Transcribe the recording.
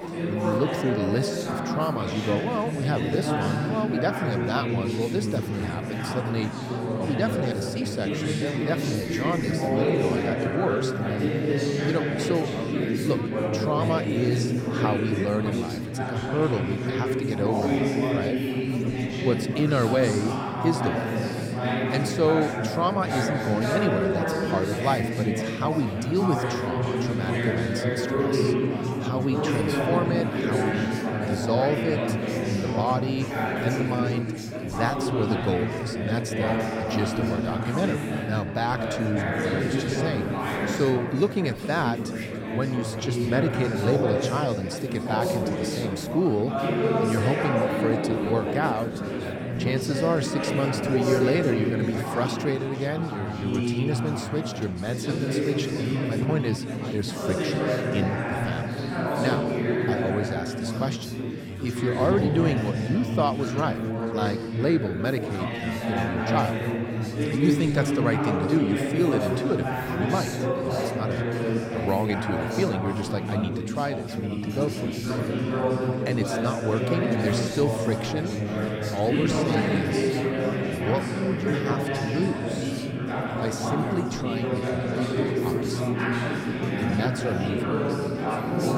when you look through the list of traumas, you go, Well, we have this one. Well, we definitely have that one. Well, this definitely happened. Suddenly, Well, we definitely had a C section, and then we definitely had jaundice, and then, you know, I got divorced. And then, you know, so look, trauma is how we learn in life. It's like a hurdle we have to get over in life, right? What's in our way is the way. And so, trauma isn't going anywhere. That's part of life. But it's how we deal with trauma, traumatic events, and stress, how we transform it, how we dissolve it in the body and the mind. That's where the gold is. And that's the, the gist of our documentary. Now, back to what I was just saying. So, looking at that, when you just medicate and label a child and stick it back into the same school, and you're hoping that for it to work out chances are six months to a year later you're going to be frustrated again your, your routine has been switched your meds have been switched and my point is there's friction in the family now i always ask this question if you're already doing what you thought was right like label medicaid uh, you know your child and you think that's the right thing to do you feel it intuitively and you might you know it's not a, a wrong intuitive feeling you're just like i need to try this we need to go for this and it's not working and there's still friction all we're saying is, what would you have to lose by simply trying the complete opposite? And that's our movement.